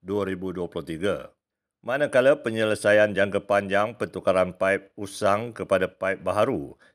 2023. Manakala penyelesaian jangka panjang pertukaran pipe usang kepada pipe baharu